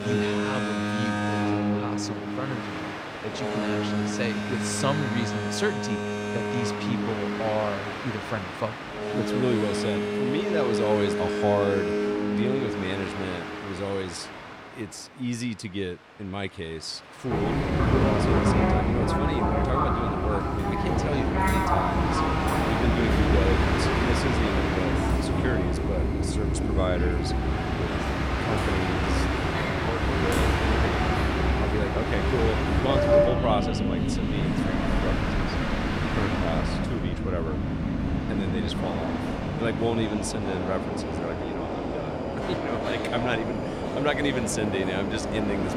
you have a view there's a picasso in front of you that you can actually say with some reasonable certainty that these people are either friend or foe that's really well said for me that was always a hard dealing with management it was always it's easy to get, in my case, fooled, but also at the same time, you know, it's funny when you're talking about doing the work. I mean, I can't tell you how many times we've been doing due diligence, and this isn't even with securities, but with service providers, with companies that we want to partner with, anything. I'll be like, okay, cool. We've gone through the whole process. I'm like, send me through references, current and past, two of each, whatever. And then they just fall off. Like won't even send in references. They're like, you know, I'm done. you know, like I'm not even, I'm not gonna even send it in. I'm just ending this